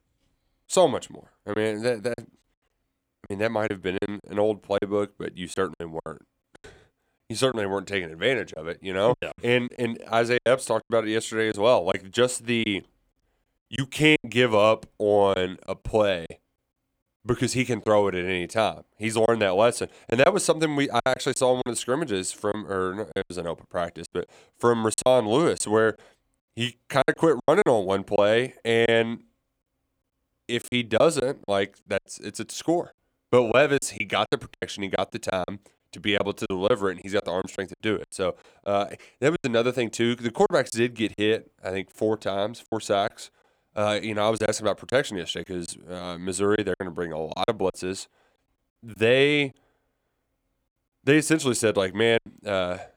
So much more. I mean that that I mean that might have been in an old playbook, but you certainly weren't you certainly weren't taking advantage of it, you know? Yeah. And and Isaiah Epps talked about it yesterday as well. Like just the you can't give up on a play. Because he can throw it at any time. He's learned that lesson. And that was something we I actually saw in one of the scrimmages from or it was an open practice, but from Rasan Lewis, where he kind of quit running on one play. And if he doesn't, like that's it's a score. But Levis, he got the protection, he got the time to be able to deliver it and he's got the arm strength to do it. So uh, that was another thing too. The quarterbacks did get hit, I think, four times, four sacks. Uh, you know, I was asking about protection yesterday because uh, Missouri, they're gonna bring a lot of blitzes. they they essentially said, like man, uh,